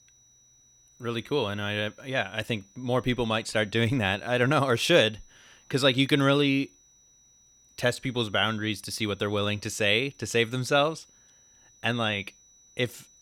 really cool. And I, uh, yeah, I think more people might start doing that. I don't know, or should because like you can really test people's boundaries to see what they're willing to say to save themselves. and like if